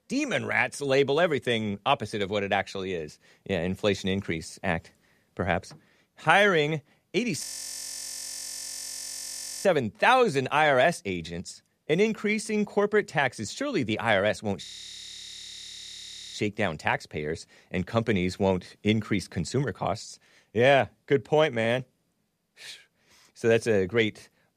Demon rats label everything opposite of what it actually is. Yeah, Inflation Increase Act, perhaps. Hiring 87,000 IRS agents and increasing corporate taxes. Surely the IRS won't shake down taxpayers and companies won't increase consumer costs. Yeah, good point, man. So that's a great